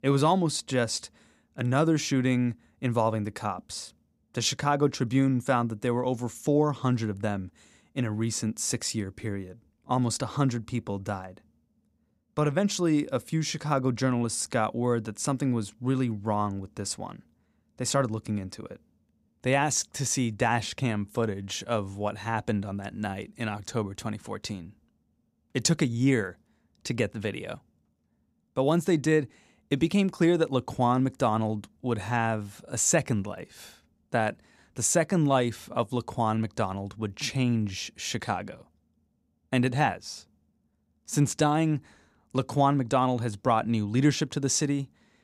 It was almost just another shooting involving the cops. The Chicago Tribune found that there were over 400 of them in a recent six year period. Almost 100 people died. But eventually, a few Chicago journalists got word that something was really wrong with this one. They started looking into it. They asked to see dash cam footage of what happened on that night in October 2014. It took a year to get the video. But once they did, it became clear that Laquan McDonald would have a second life, that the second life of Laquan McDonald would change Chicago. And it has. Since dying, Laquan McDonald has brought new leadership to the city.